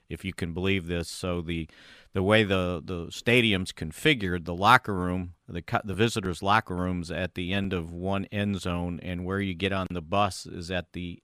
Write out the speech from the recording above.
if you can believe this. So the the way the the stadium's configured, the locker room, the the visitors' locker rooms at the end of one end zone, and where you get on the bus is at the